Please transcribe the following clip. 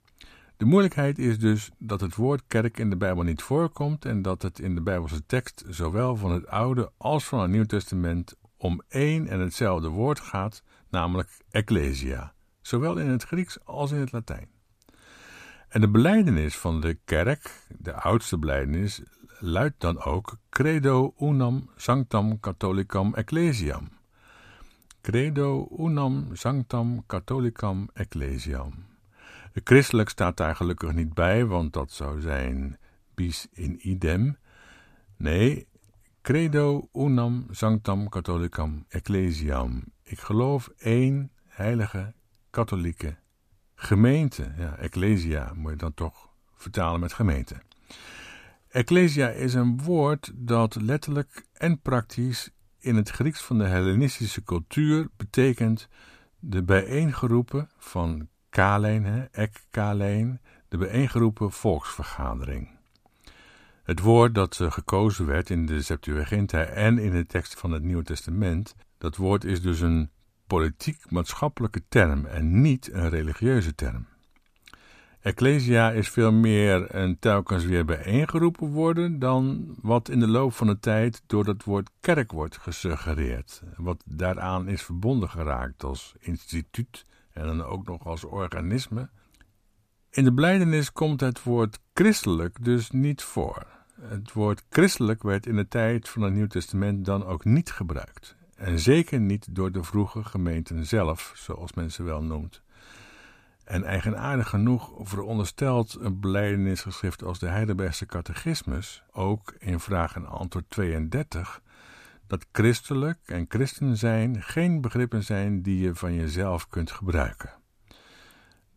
De moeilijkheid is dus dat het woord kerk in de Bijbel niet voorkomt en dat het in de Bijbelse tekst zowel van het Oude als van het Nieuw Testament om één en hetzelfde woord gaat, namelijk ecclesia, zowel in het Grieks als in het Latijn. En de blijdenis van de kerk, de oudste blijdenis, luidt dan ook: Credo unam sanctam catholicam ecclesiam. Credo unam sanctam catholicam ecclesiam. De christelijk staat daar gelukkig niet bij, want dat zou zijn bis in idem. Nee, credo unam sanctam catholicam ecclesiam. Ik geloof één heilige katholieke gemeente. Ja, ecclesia moet je dan toch vertalen met gemeente. Ecclesia is een woord dat letterlijk en praktisch in het Grieks van de Hellenistische cultuur betekent de bijeengeroepen van Kaleen, Ekkaleen, de bijeengeroepen volksvergadering. Het woord dat gekozen werd in de Septuaginta en in de tekst van het Nieuwe Testament, dat woord is dus een politiek-maatschappelijke term en niet een religieuze term. Ecclesia is veel meer een telkens weer bijeengeroepen worden dan wat in de loop van de tijd door dat woord kerk wordt gesuggereerd, wat daaraan is verbonden geraakt als instituut. En dan ook nog als organisme. In de blijdenis komt het woord christelijk dus niet voor. Het woord christelijk werd in de tijd van het Nieuw Testament dan ook niet gebruikt. En zeker niet door de vroege gemeenten zelf, zoals men ze wel noemt. En eigenaardig genoeg veronderstelt een blijdenisgeschrift als de Heidelbergse Catechismus ook in vraag en antwoord 32. Dat christelijk en christen zijn geen begrippen zijn die je van jezelf kunt gebruiken.